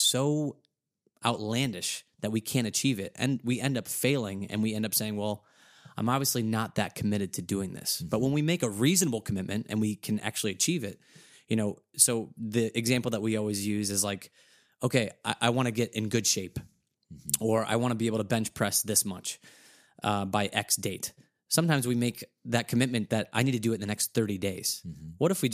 so outlandish that we can't achieve it, and we end up failing and we end up saying, Well, I'm obviously not that committed to doing this. Mm-hmm. But when we make a reasonable commitment and we can actually achieve it, you know, so the example that we always use is like, Okay, I, I wanna get in good shape, mm-hmm. or I wanna be able to bench press this much. Uh, by X date. Sometimes we make that commitment that I need to do it in the next 30 days. Mm-hmm. What if we